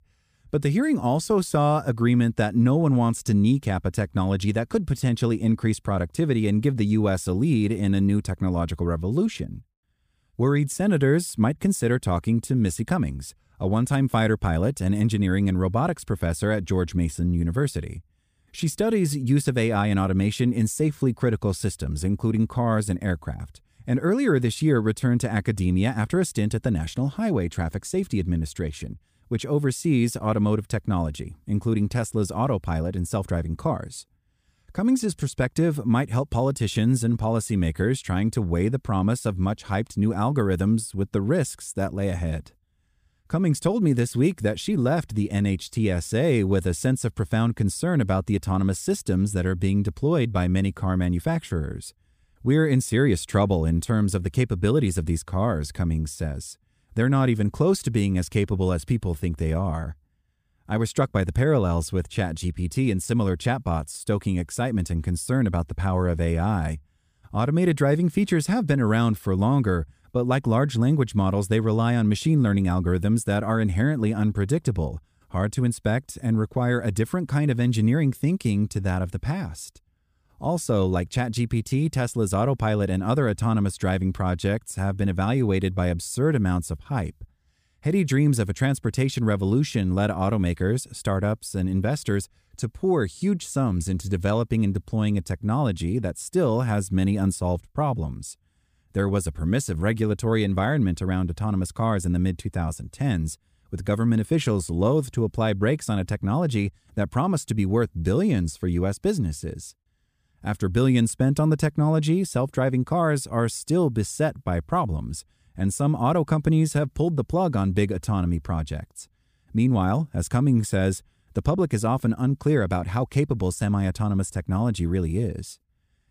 But the hearing also saw agreement that no one wants to kneecap a technology that could potentially increase productivity and give the U.S. a lead in a new technological revolution. Worried senators might consider talking to Missy Cummings a one-time fighter pilot and engineering and robotics professor at george mason university she studies use of ai and automation in safely critical systems including cars and aircraft and earlier this year returned to academia after a stint at the national highway traffic safety administration which oversees automotive technology including tesla's autopilot and self-driving cars. cummings' perspective might help politicians and policymakers trying to weigh the promise of much-hyped new algorithms with the risks that lay ahead. Cummings told me this week that she left the NHTSA with a sense of profound concern about the autonomous systems that are being deployed by many car manufacturers. We're in serious trouble in terms of the capabilities of these cars, Cummings says. They're not even close to being as capable as people think they are. I was struck by the parallels with ChatGPT and similar chatbots stoking excitement and concern about the power of AI. Automated driving features have been around for longer. But like large language models, they rely on machine learning algorithms that are inherently unpredictable, hard to inspect, and require a different kind of engineering thinking to that of the past. Also, like ChatGPT, Tesla's autopilot and other autonomous driving projects have been evaluated by absurd amounts of hype. Heady dreams of a transportation revolution led automakers, startups, and investors to pour huge sums into developing and deploying a technology that still has many unsolved problems. There was a permissive regulatory environment around autonomous cars in the mid-2010s, with government officials loath to apply brakes on a technology that promised to be worth billions for US businesses. After billions spent on the technology, self-driving cars are still beset by problems, and some auto companies have pulled the plug on big autonomy projects. Meanwhile, as Cummings says, the public is often unclear about how capable semi-autonomous technology really is.